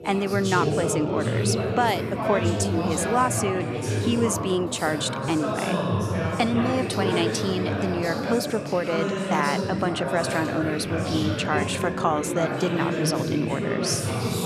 And they were not placing orders. But according to his lawsuit, he was being charged anyway. And in May of 2019, the New York Post reported that a bunch of restaurant owners were being charged for calls that did not result in orders.